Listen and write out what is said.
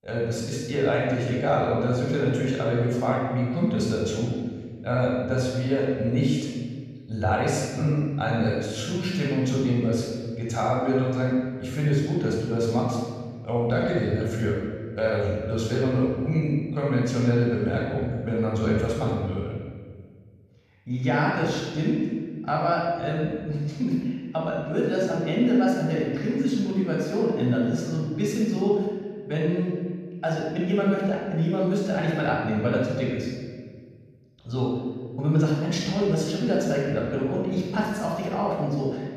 Äh, das ist ihr eigentlich egal. Und da sind wir natürlich alle gefragt, wie kommt es dazu? dass wir nicht leisten eine Zustimmung zu dem, was getan wird und sagen, ich finde es gut, dass du das machst und danke dir dafür. Das wäre eine unkonventionelle Bemerkung, wenn man so etwas machen würde. Ja, das stimmt, aber, ähm, aber würde das am Ende was an der intrinsischen Motivation ändern? Das ist so ein bisschen so, wenn, also, wenn jemand möchte, niemand müsste eigentlich mal abnehmen, weil er zu dick ist. So, und wenn man sagt, Mensch, toll, du hast ja schon wieder zwei Kühe abgenommen und ich passe jetzt auf dich auf und so,